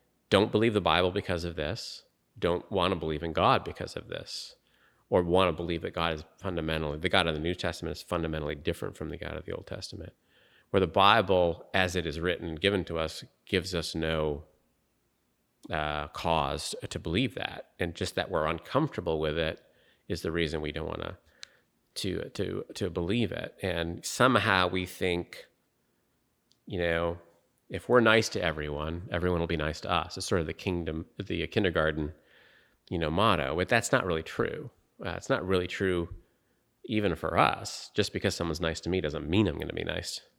don't believe the bible because of this don't want to believe in god because of this or want to believe that God is fundamentally the God of the New Testament is fundamentally different from the God of the Old Testament, where the Bible, as it is written and given to us, gives us no uh, cause to believe that, and just that we're uncomfortable with it is the reason we don't want to to to believe it. And somehow we think, you know, if we're nice to everyone, everyone will be nice to us. It's sort of the kingdom, the kindergarten, you know, motto, but that's not really true. Uh, it's not really true even for us. Just because someone's nice to me doesn't mean I'm going to be nice